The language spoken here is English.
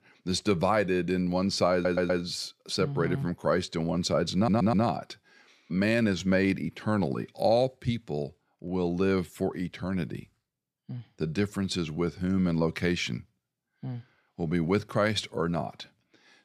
This divided in one side's separated mm-hmm. from Christ and one side's not. Man is made eternally; all people will live for eternity. Mm. The difference is with whom and location mm. will be with Christ or not.